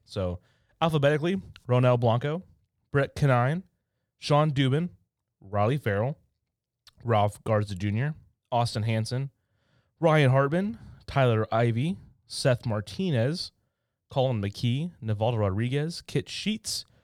So alphabetically, Ronel Blanco, Brett Canine, Sean Dubin, Riley Farrell, Ralph Garza Jr., Austin Hansen, Ryan Hartman. Tyler Ivy, Seth Martinez, Colin McKee, Neval Rodriguez, Kit Sheets,